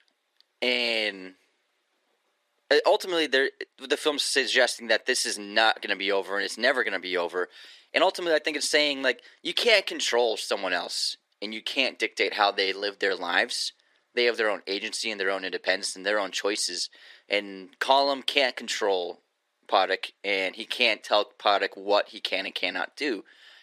And ultimately, they're, the film's suggesting that this is not going to be over and it's never going to be over. And ultimately, I think it's saying, like, you can't control someone else and you can't dictate how they live their lives. They have their own agency and their own independence and their own choices. And Colum can't control Paddock and he can't tell Paddock what he can and cannot do.